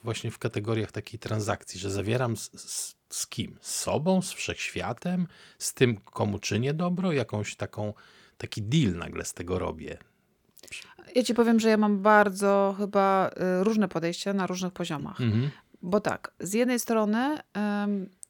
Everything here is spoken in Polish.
właśnie w kategoriach takiej transakcji, że zawieram z, z, z kim? Z sobą? Z wszechświatem? Z tym, komu czynię dobro? Jakąś taką, taki deal nagle z tego robię. Ja ci powiem, że ja mam bardzo chyba różne podejścia na różnych poziomach. Mm-hmm. Bo tak, z jednej strony y,